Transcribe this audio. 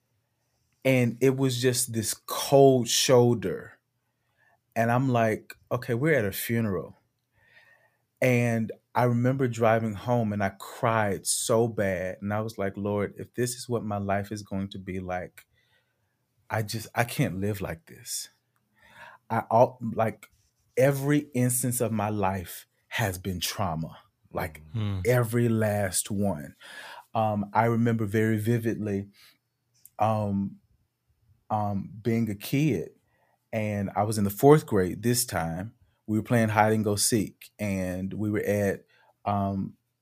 and it was just this cold shoulder and i'm like okay we're at a funeral and i remember driving home and i cried so bad and i was like lord if this is what my life is going to be like i just i can't live like this i all like every instance of my life has been trauma like mm. every last one um i remember very vividly um um, being a kid and I was in the fourth grade this time we were playing hide and go seek and we were at um,